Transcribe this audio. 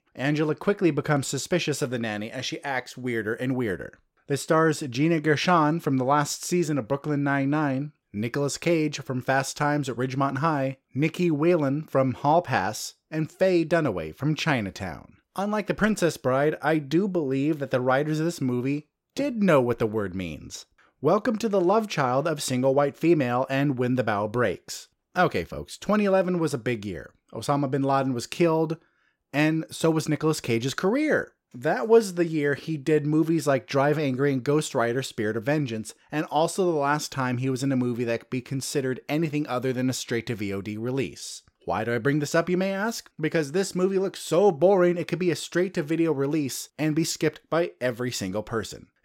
Angela quickly becomes suspicious of the nanny as she acts weirder and weirder. This stars Gina Gershon from the last season of Brooklyn Nine Nine, Nicholas Cage from Fast Times at Ridgemont High, Nikki Whelan from Hall Pass, and Faye Dunaway from Chinatown. Unlike the Princess Bride, I do believe that the writers of this movie. Did know what the word means. Welcome to the love child of Single White Female and When the Bow Breaks. Okay, folks, 2011 was a big year. Osama bin Laden was killed, and so was Nicolas Cage's career. That was the year he did movies like Drive Angry and Ghost Rider Spirit of Vengeance, and also the last time he was in a movie that could be considered anything other than a straight to VOD release. Why do I bring this up, you may ask? Because this movie looks so boring it could be a straight to video release and be skipped by every single person.